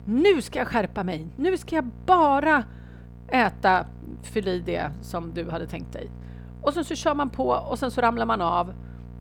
Nu ska jag skärpa mig. Nu ska jag bara äta. för lite det som du hade tänkt dig. Och sen så kör man på och sen så ramlar man av